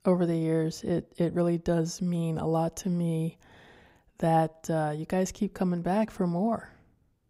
over the years. It, it really does mean a lot to me that uh, you guys keep coming back for more